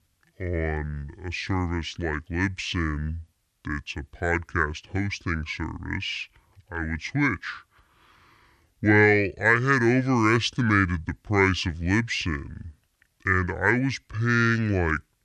on a service like Libsyn, that's a podcast hosting service, I would switch. Well, I had overestimated the price of Libsyn, and I was paying like